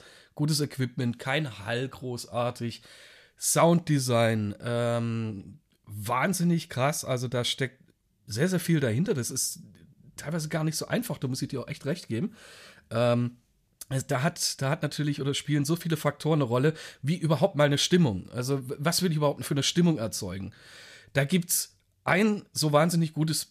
Gutes Equipment, kein Hall großartig, Sounddesign ähm, wahnsinnig krass. Also da steckt sehr sehr viel dahinter. Das ist teilweise gar nicht so einfach. Da muss ich dir auch echt Recht geben. Ähm, also da hat da hat natürlich oder spielen so viele Faktoren eine Rolle, wie überhaupt mal eine Stimmung. Also was will ich überhaupt für eine Stimmung erzeugen? Da gibt's ein so wahnsinnig gutes,